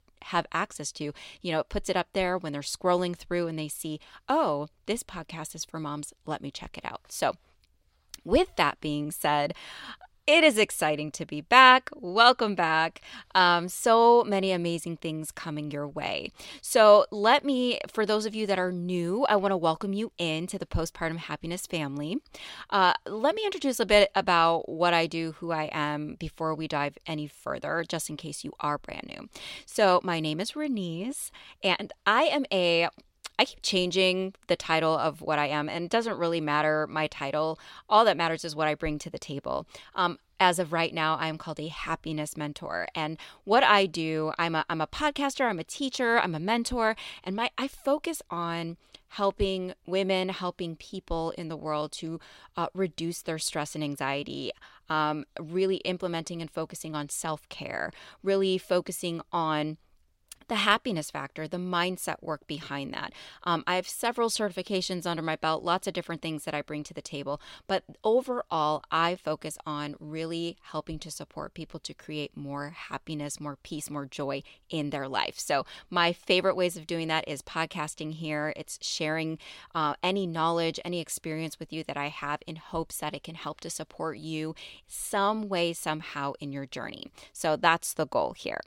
have access to you know it puts it up there when they're scrolling through and they see oh this podcast is for moms let me check it out so with that being said it is exciting to be back. Welcome back. Um, so many amazing things coming your way. So, let me, for those of you that are new, I want to welcome you into the postpartum happiness family. Uh, let me introduce a bit about what I do, who I am, before we dive any further, just in case you are brand new. So, my name is Renise, and I am a I keep changing the title of what I am, and it doesn't really matter my title. All that matters is what I bring to the table. Um, as of right now, I am called a happiness mentor. And what I do, I'm a, I'm a podcaster, I'm a teacher, I'm a mentor, and my I focus on helping women, helping people in the world to uh, reduce their stress and anxiety, um, really implementing and focusing on self care, really focusing on. The happiness factor, the mindset work behind that. Um, I have several certifications under my belt, lots of different things that I bring to the table. But overall, I focus on really helping to support people to create more happiness, more peace, more joy in their life. So, my favorite ways of doing that is podcasting here. It's sharing uh, any knowledge, any experience with you that I have in hopes that it can help to support you some way, somehow in your journey. So, that's the goal here.